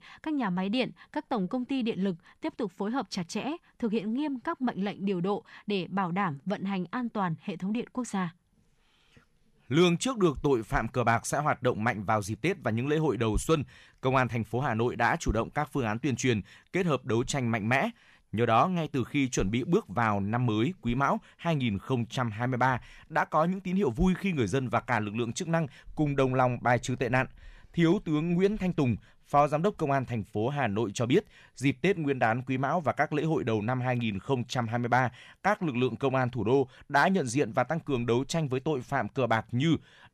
các nhà máy điện các tổng công ty điện lực tiếp tục phối hợp chặt chẽ thực hiện nghiêm các mệnh lệnh điều độ để bảo đảm vận hành an toàn hệ thống điện quốc gia Lương trước được tội phạm cờ bạc sẽ hoạt động mạnh vào dịp Tết và những lễ hội đầu xuân. Công an thành phố Hà Nội đã chủ động các phương án tuyên truyền, kết hợp đấu tranh mạnh mẽ. Nhờ đó, ngay từ khi chuẩn bị bước vào năm mới Quý Mão 2023, đã có những tín hiệu vui khi người dân và cả lực lượng chức năng cùng đồng lòng bài trừ tệ nạn. Thiếu tướng Nguyễn Thanh Tùng, Phó Giám đốc Công an thành phố Hà Nội cho biết, dịp Tết Nguyên đán Quý Mão và các lễ hội đầu năm 2023, các lực lượng Công an thủ đô đã nhận diện và tăng cường đấu tranh với tội phạm cờ bạc như